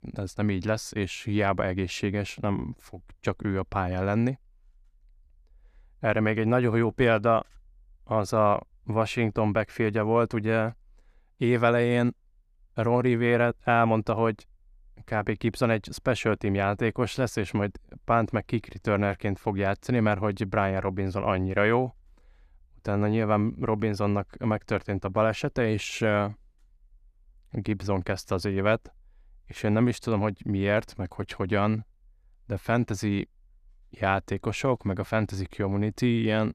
ez nem így lesz, és hiába egészséges, nem fog csak ő a pályán lenni. Erre még egy nagyon jó példa, az a Washington backfieldje volt, ugye évelején Ron Rivera elmondta, hogy K.P. Gibson egy special team játékos lesz, és majd pánt meg kick returnerként fog játszani, mert hogy Brian Robinson annyira jó. Utána nyilván Robinsonnak megtörtént a balesete, és Gibson kezdte az évet, és én nem is tudom, hogy miért, meg hogy hogyan, de fantasy játékosok, meg a fantasy community ilyen